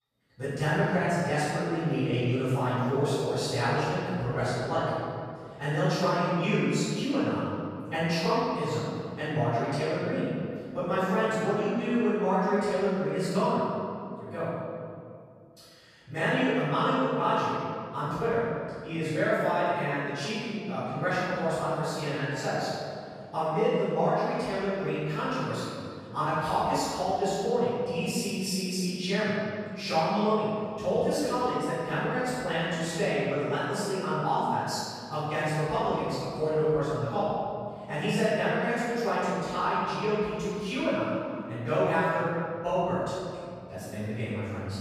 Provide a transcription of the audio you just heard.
The Democrats desperately need a unifying force for establishment and progressive alike and they'll try and use qanon and trumpism and marjorie taylor green but my friends what do you do when marjorie taylor green is gone here we go manu Amanu raju on twitter he is verified and the chief con- uh, congressional correspondent for cnn says amid the marjorie taylor green controversy on a caucus call this morning dccc chairman Sean Maloney told his colleagues that Democrats plan to stay relentlessly on offense against Republicans, according to a person on the call. And he said Democrats would try to tie GOP to QAnon and go after Bobert. That's the name of the game, my friends.